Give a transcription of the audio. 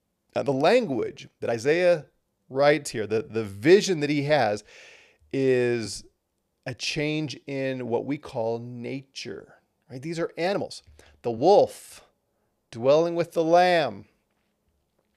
Now, the language that Isaiah writes here, that the vision that he has is a change in what we call nature. Right? These are animals. The wolf dwelling with the lamb